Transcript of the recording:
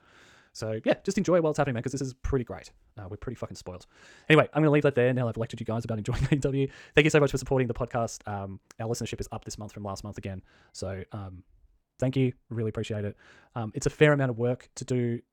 So, yeah, just enjoy it while it's happening, man, because this is pretty great. Uh, we're pretty fucking spoiled. Anyway, I'm going to leave that there. Now I've lectured you guys about enjoying AEW. Thank you so much for supporting the podcast. Um, our listenership is up this month from last month again. So, um, thank you. Really appreciate it. Um, it's a fair amount of work to do